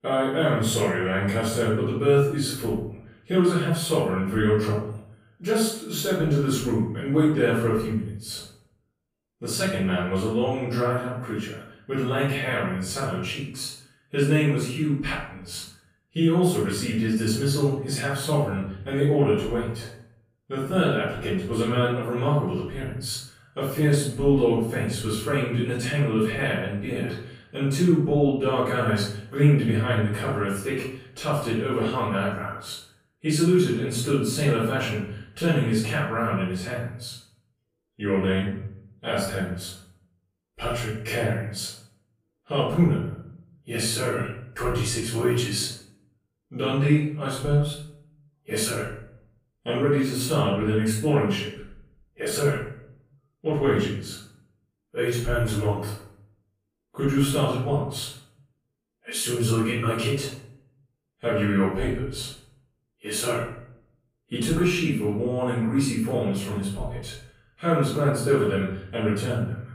I am sorry, Lancaster, but the berth is full. Here is a half sovereign for your trouble. Just step into this room and wait there for a few minutes. The second man was a long, dried up creature, with lank hair and sallow cheeks. His name was Hugh Pattens. He also received his dismissal, his half sovereign, and the order to wait. The third applicant was a man of remarkable appearance. A fierce bulldog face was framed in a tangle of hair and beard, and two bald dark eyes gleamed behind the cover of thick, tufted, overhung eyebrows. He saluted and stood sailor fashion, turning his cap round in his hands. Your name? asked Holmes. Patrick Cairns. Harpooner? Yes, sir. Twenty six voyages. Dundee, I suppose? Yes, sir. And ready to start with an exploring ship? Yes, sir. What wages? Eight pounds a month. Could you start at once? As soon as I get my kit. Have you your papers? Yes, sir. He took a sheaf of worn and greasy forms from his pocket. Holmes glanced over them and returned them.